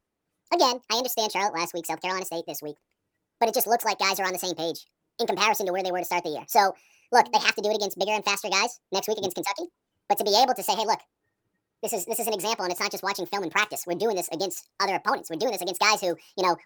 again, I understand Charlotte last week, South Carolina State this week, but it just looks like guys are on the same page in comparison to where they were to start the year so look they have to do it against bigger and faster guys next week against kentucky but to be able to say hey look this is this is an example and it's not just watching film and practice we're doing this against other opponents we're doing this against guys who you know